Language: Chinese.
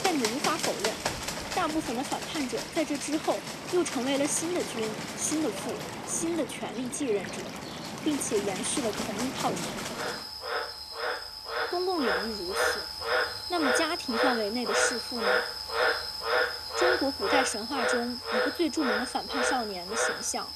但你无法否认，大部分的反叛者在这之后又成为了新的君、新的父、新的权力继任者，并且延续了同一套传统。公共领域如此，那么家庭范围内的弑父呢？中国古代神话中一个最著名的反叛少年的形象